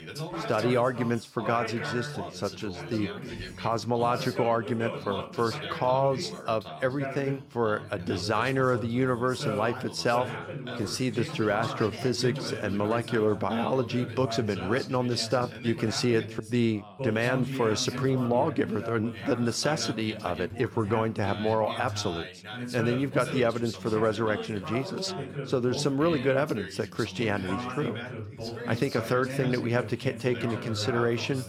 Study arguments for God's existence, such as the cosmological argument for first cause of everything, for a designer of the universe and life itself. You can see this through astrophysics and molecular biology. Books have been written on this stuff. You can see it through the demand for a supreme lawgiver, the necessity of it if we're going to have moral absolutes. And then you've got the evidence for the resurrection of Jesus. So there's some really good evidence that Christianity is true i think a third thing that we have to k- take into consideration